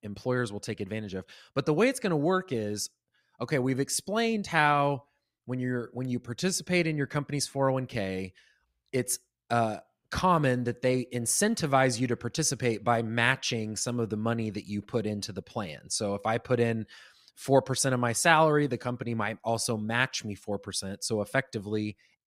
employers will take advantage of. But the way it's going to work is, okay, we've explained how when you're when you participate in your company's four hundred one k, it's uh common that they incentivize you to participate by matching some of the money that you put into the plan. So if I put in. 4% of my salary the company might also match me 4%, so effectively